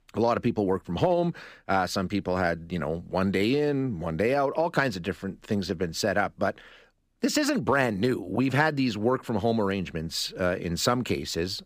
a lot of people work from home uh, some people had you know one day in one day out all kinds of different things have been set up but this isn't brand new we've had these work from home arrangements uh, in some cases